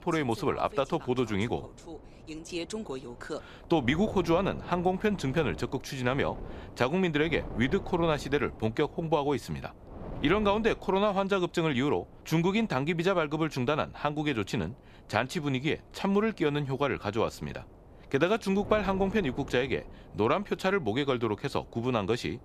모습을 앞다퉈 보도 중이고, 또 미국 호주와는 항공편 증편을 적극 추진하며 자국민들에게 위드 코로나 시대를 본격 홍보하고 있습니다. 이런 가운데 코로나 환자 급증을 이유로 중국인 단기비자 발급을 중단한 한국의 조치는 잔치 분위기에 찬물을 끼얹는 효과를 가져왔습니다. 게다가 중국발 항공편 입국자에게 노란 표차를 목에 걸도록 해서 구분한 것이